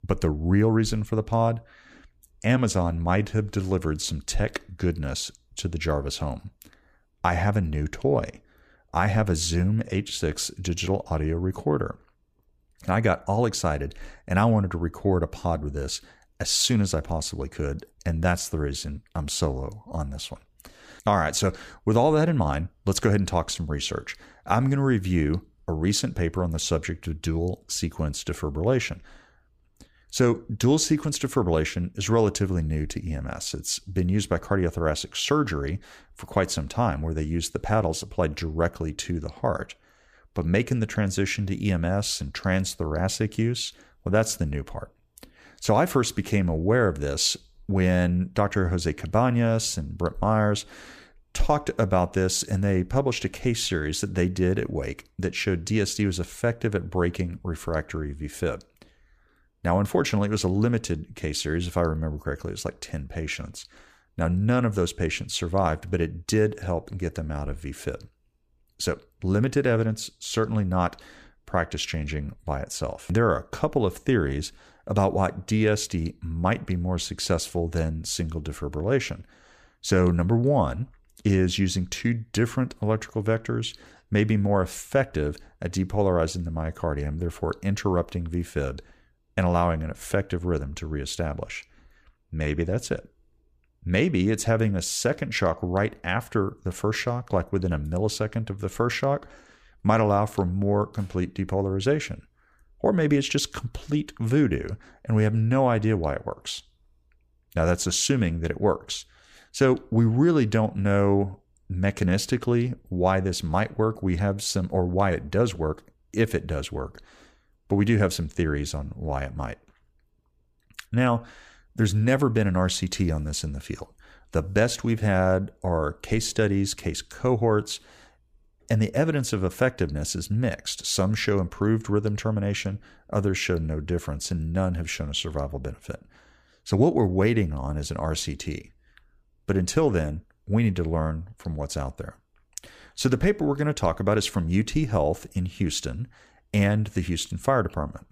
but the real reason for the pod amazon might have delivered some tech goodness to the jarvis home i have a new toy i have a zoom h6 digital audio recorder i got all excited and i wanted to record a pod with this as soon as i possibly could and that's the reason i'm solo on this one all right so with all that in mind let's go ahead and talk some research i'm going to review a recent paper on the subject of dual sequence defibrillation. So dual sequence defibrillation is relatively new to EMS. It's been used by cardiothoracic surgery for quite some time, where they use the paddles applied directly to the heart. But making the transition to EMS and transthoracic use, well, that's the new part. So I first became aware of this when Dr. Jose Cabanas and Brent Myers Talked about this and they published a case series that they did at Wake that showed DSD was effective at breaking refractory VFib. Now, unfortunately, it was a limited case series. If I remember correctly, it was like 10 patients. Now, none of those patients survived, but it did help get them out of VFib. So, limited evidence, certainly not practice changing by itself. There are a couple of theories about why DSD might be more successful than single defibrillation. So, number one, is using two different electrical vectors may be more effective at depolarizing the myocardium, therefore interrupting VFib and allowing an effective rhythm to re establish. Maybe that's it. Maybe it's having a second shock right after the first shock, like within a millisecond of the first shock, might allow for more complete depolarization. Or maybe it's just complete voodoo and we have no idea why it works. Now that's assuming that it works. So, we really don't know mechanistically why this might work. We have some, or why it does work, if it does work, but we do have some theories on why it might. Now, there's never been an RCT on this in the field. The best we've had are case studies, case cohorts, and the evidence of effectiveness is mixed. Some show improved rhythm termination, others show no difference, and none have shown a survival benefit. So, what we're waiting on is an RCT. But until then, we need to learn from what's out there. So the paper we're gonna talk about is from UT Health in Houston and the Houston Fire Department.